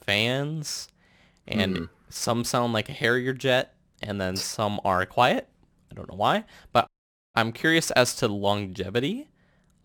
fans, and mm. some sound like a Harrier jet, and then some are quiet. I don't know why. But I'm curious as to longevity